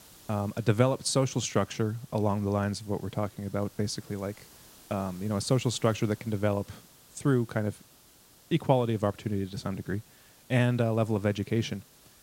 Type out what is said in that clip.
um, a developed social structure along the lines of what we're talking about, basically like um, you know a social structure that can develop through kind of. Equality of opportunity to some degree, and a level of education,